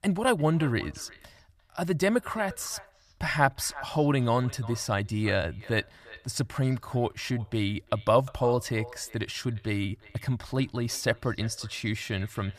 And what I wonder is are the Democrats perhaps holding on to this idea that? The Supreme Court should be above politics, that it should be a completely separate institution from